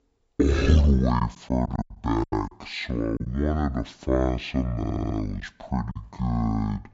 all the way further back. So, I wanted to find something that was pretty good.